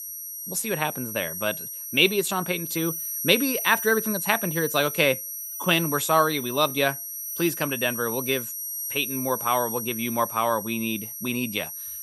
we'll see what happens there. But maybe it's Sean Payton too. Maybe after everything that's happened here, it's like, okay, Quinn, we're sorry. We loved you. Please come to Denver. We'll give Payton more power. We'll give you more power. We need, we need you.